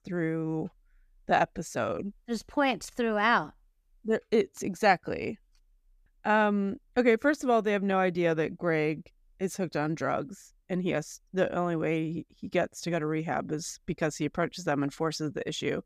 through. The episode. There's points throughout. It's exactly. Um, okay, first of all, they have no idea that Greg is hooked on drugs and he has the only way he gets to go to rehab is because he approaches them and forces the issue.